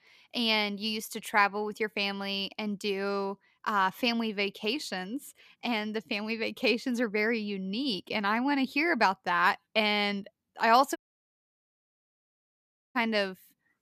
and you used to travel with your family and do, uh, family vacations and the family vacations are very unique. And I want to hear about that. And I also kind of